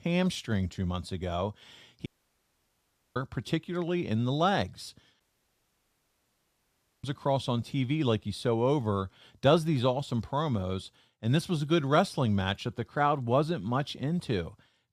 hamstring two months ago. He smaller, particularly in the legs. comes across on TV like he's so over does these awesome promos and this was a good wrestling match that the crowd wasn't much into.